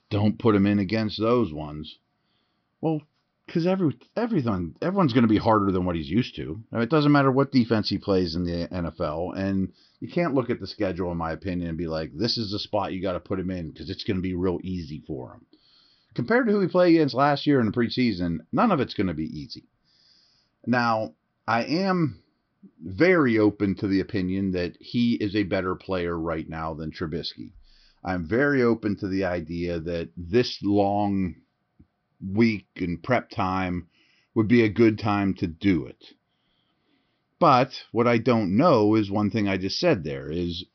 Don't put him in against those ones. Well, because every everything, everyone's going to be harder than what he's used to. It doesn't matter what defense he plays in the NFL, and you can't look at the schedule, in my opinion, and be like, "This is the spot you got to put him in," because it's going to be real easy for him compared to who he played against last year in the preseason. None of it's going to be easy. Now I am very open to the opinion that he is a better player right now than Trubisky. I'm very open to the idea that this long week and prep time would be a good time to do it. But what I don't know is one thing I just said there is